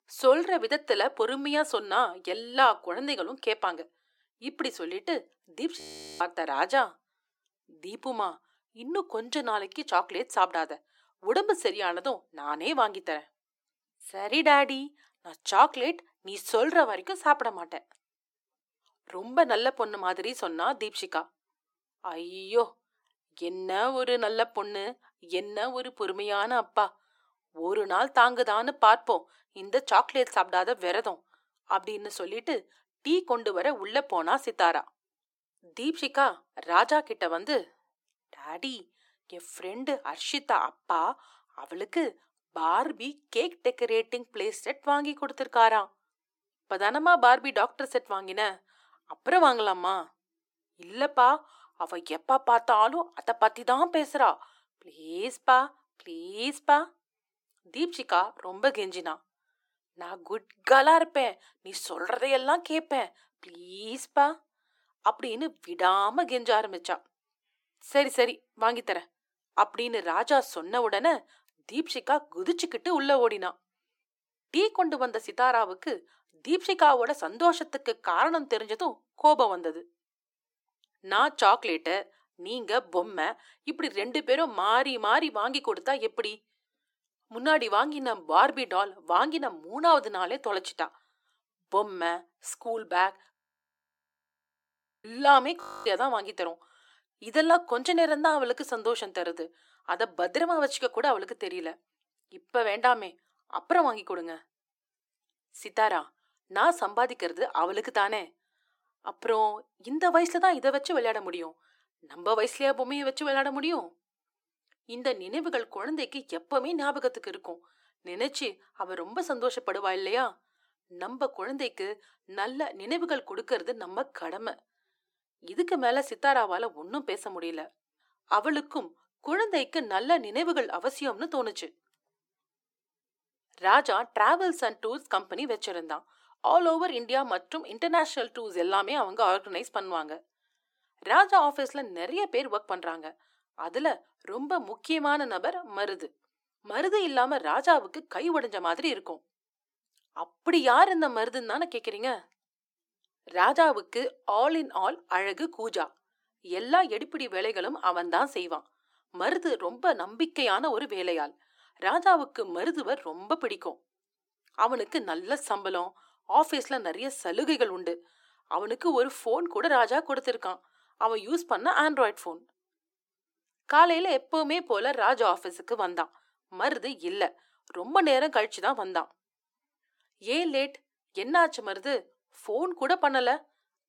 சொல்ற விதத்துல பொறுமையா சொன்னா எல்லா குழந்தைகளும் கேட்பாங்க இப்படி சொல்லிட்டு தீப்ஷிகாவ பார்த்த ராஜா தீப்புமா இன்னும் கொஞ்ச நாளைக்கு சாக்லேட் சாப்பிடாத உடம்பு சரியானதும் நானே வாங்கி தரேன் சரி டாடி நான் சாக்லேட் நீ சொல்ற வரைக்கும் சாப்பிட மாட்டேன் ரொம்ப நல்ல பொண்ணு மாதிரி சொன்னா தீபிகா ஐயோ என்ன ஒரு நல்ல பொண்ணு என்ன ஒரு பொறுமையான அப்பா ஒரு நாள் தாங்குதான்னு பார்ப்போம் இந்த சாக்லேட் சாப்பிடாத விரதம் அப்படின்னு சொல்லிட்டு டீ கொண்டு வர உள்ள போனா சித்தாரா தீபிகா ராஜா கிட்ட வந்து டாடி என் ஃப்ரெண்டு அர்ஷிதா அப்பா அவளுக்கு Barbie cake decorating place set வாங்கி கொடுத்துருக்காரா இப்போதானம்மா பார்பி டாக்டர் செட் வாங்கினேன் அப்புறம் வாங்கலாமா இல்லைப்பா அவள் எப்போ பார்த்தாலும் அதை பற்றி தான் பேசுகிறா ப்ளீஸ்ப்பா ப்ளீஸ்ப்பா ப்ளீஸ் ரொம்ப கெஞ்சினா நான் குட் குட்காலாக இருப்பேன் நீ சொல்கிறதையெல்லாம் கேட்பேன் ப்ளீஸ்ப்பா அப்படின்னு விடாமல் கெஞ்ச ஆரம்பித்தா சரி சரி வாங்கித்தரேன் அப்படின்னு ராஜா சொன்ன உடனே தீபிகா குதிச்சுக்கிட்டு உள்ள ஓடினா டீ கொண்டு வந்த சிதாராவுக்கு தீபிகாவோட சந்தோஷத்துக்கு காரணம் தெரிஞ்சதும் கோபம் வந்தது இப்படி ரெண்டு பேரும் மாறி மாறி வாங்கி கொடுத்தா எப்படி முன்னாடி வாங்கின பார்பி டால் வாங்கின மூணாவது நாளே தொலைச்சிட்டா பொம்மை பென்சில் எல்லாமே காஸ்ட்லியா தான் வாங்கி தரும் இதெல்லாம் கொஞ்ச நேரம்தான் அவளுக்கு சந்தோஷம் தருது அதை பத்திரமா வச்சுக்க கூட அவளுக்கு தெரியல இப்ப வேண்டாமே அப்புறம் வாங்கி கொடுங்க சித்தாரா நான் சம்பாதிக்கிறது அவளுக்கு தானே அப்புறம் இந்த வயசுல தான் இதை வச்சு விளையாட முடியும் நம்ம வயசுலையா பொம்மையை வச்சு விளையாட முடியும் இந்த நினைவுகள் குழந்தைக்கு எப்பவுமே ஞாபகத்துக்கு இருக்கும் நினைச்சு அவ ரொம்ப சந்தோஷப்படுவா இல்லையா நம்ம குழந்தைக்கு நல்ல நினைவுகள் கொடுக்கறது நம்ம கடமை இதுக்கு மேல சித்தாராவால ஒன்னும் பேச முடியல அவளுக்கும் குழந்தைக்கு நல்ல நினைவுகள் அவசியம்னு தோணுச்சு ராஜா டிராவல்ஸ் அண்ட் டூர்ஸ் கம்பெனி வச்சிருந்தான் ஆல் ஓவர் இந்தியா மற்றும் இன்டர்நேஷனல் டூர்ஸ் எல்லாமே அவங்க ஆர்கனைஸ் பண்ணுவாங்க ராஜா ஆஃபீஸ்ல நிறைய பேர் ஒர்க் பண்றாங்க அதுல ரொம்ப முக்கியமான நபர் மருது மருது இல்லாம ராஜாவுக்கு கை உடைஞ்ச மாதிரி இருக்கும் அப்படி யார் இந்த மருதுன்னு தானே கேட்குறீங்க ராஜாவுக்கு ஆல் ஆல் இன் அழகு கூஜா எல்லா எடிப்பிடி வேலைகளும் அவன் தான் செய்வான் மருது ரொம்ப நம்பிக்கையான ஒரு வேலையால் ராஜாவுக்கு மருதுவர் ரொம்ப பிடிக்கும் அவனுக்கு நல்ல சம்பளம் ஆபீஸ்ல நிறைய சலுகைகள் உண்டு அவனுக்கு ஒரு ஃபோன் கூட ராஜா கொடுத்திருக்கான் அவன் யூஸ் பண்ண ஆண்ட்ராய்ட் ஃபோன் காலையில எப்பவுமே போல ராஜா ஆஃபீஸுக்கு வந்தான் மருது இல்ல ரொம்ப நேரம் கழிச்சு தான் வந்தான் ஏன் லேட் என்னாச்சு மருது போன் கூட பண்ணல